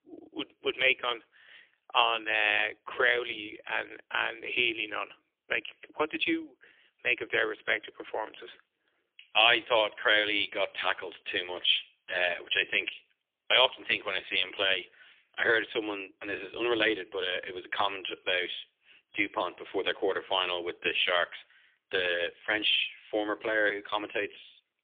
would, would make on on uh, Crowley and and Healy. None. Like, what did you make of their respective performances? I thought Crowley got tackled too much, uh, which I think I often think when I see him play. I heard someone, and this is unrelated, but uh, it was a comment about. Dupont before their quarterfinal with the Sharks, the French former player who commentates